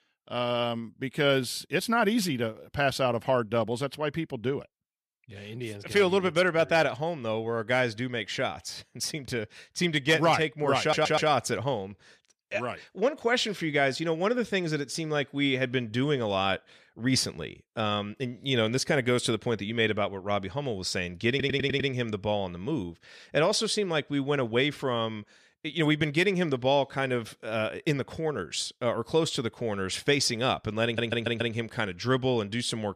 um, because it's not easy to pass out of hard doubles that's why people do it yeah indians i feel a little bit better experience. about that at home though where our guys do make shots and seem to seem to get right, and take more right. shots at home right one question for you guys you know one of the things that it seemed like we had been doing a lot recently um and you know and this kind of goes to the point that you made about what robbie hummel was saying getting him the ball on the move it also seemed like we went away from you know, we've been getting him the ball, kind of uh, in the corners uh, or close to the corners, facing up, and letting him kind of dribble and do some